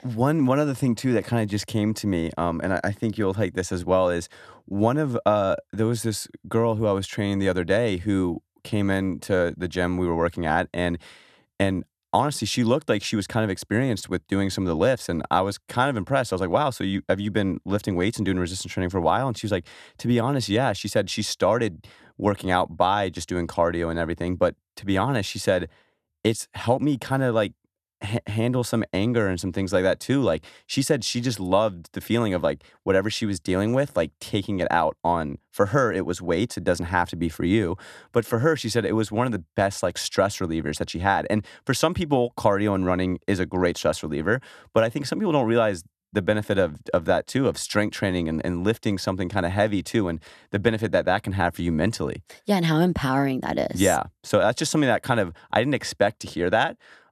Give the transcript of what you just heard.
One one other thing too that kind of just came to me, um, and I, I think you'll take this as well, is one of uh there was this girl who I was training the other day who came in to the gym we were working at and and Honestly, she looked like she was kind of experienced with doing some of the lifts, and I was kind of impressed. I was like, wow, so you have you been lifting weights and doing resistance training for a while? And she was like, to be honest, yeah. She said she started working out by just doing cardio and everything, but to be honest, she said it's helped me kind of like. Handle some anger and some things like that too. Like she said, she just loved the feeling of like whatever she was dealing with, like taking it out on. For her, it was weights. It doesn't have to be for you, but for her, she said it was one of the best like stress relievers that she had. And for some people, cardio and running is a great stress reliever. But I think some people don't realize the benefit of of that too, of strength training and and lifting something kind of heavy too, and the benefit that that can have for you mentally. Yeah, and how empowering that is. Yeah, so that's just something that kind of I didn't expect to hear that